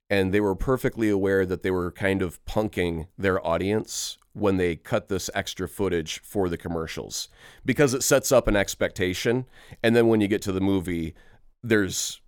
And they were perfectly aware that they were kind of punking their audience when they cut this extra footage for the commercials because it sets up an expectation. And then when you get to the movie, there's